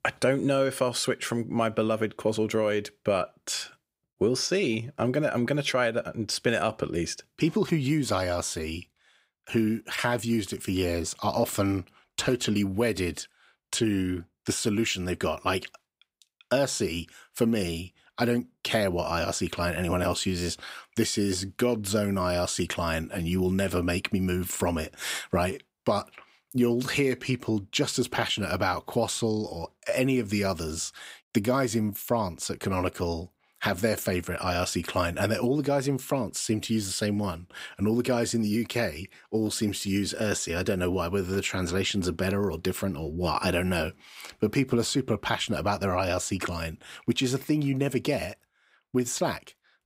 I don't know if I'll switch from my beloved causal droid, but we'll see. I'm gonna, I'm gonna try it and spin it up at least. People who use IRC, who have used it for years, are often totally wedded to the solution they've got. Like IRC, for me. I don't care what IRC client anyone else uses. This is God's own IRC client, and you will never make me move from it. Right. But you'll hear people just as passionate about Quassel or any of the others. The guys in France at Canonical have their favorite IRC client and all the guys in France seem to use the same one and all the guys in the UK all seem to use IRC I don't know why whether the translations are better or different or what I don't know but people are super passionate about their IRC client which is a thing you never get with Slack